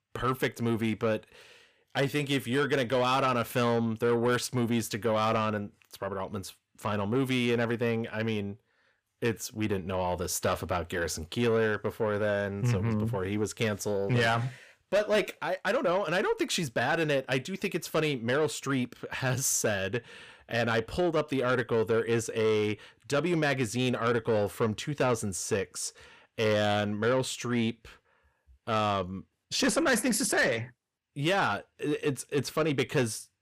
perfect movie but i think if you're going to go out on a film there are worse movies to go out on and it's robert altman's final movie and everything i mean it's we didn't know all this stuff about garrison keeler before then mm-hmm. so it was before he was canceled and, yeah but like I, I don't know and i don't think she's bad in it i do think it's funny meryl streep has said and i pulled up the article there is a w magazine article from 2006 and meryl streep um she has some nice things to say yeah it, it's it's funny because